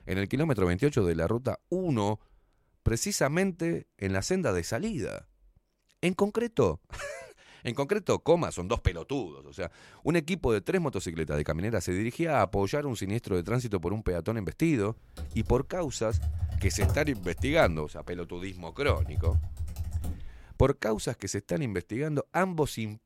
en el kilómetro 28 de la ruta 1, precisamente en la senda de salida. En concreto, en concreto, coma, son dos pelotudos. O sea, un equipo de tres motocicletas de caminera se dirigía a apoyar un siniestro de tránsito por un peatón embestido y por causas que se están investigando, o sea, pelotudismo crónico, por causas que se están investigando, ambos